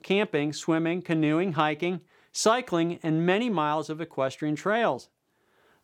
camping, swimming, canoeing, hiking, cycling, and many miles of equestrian trails.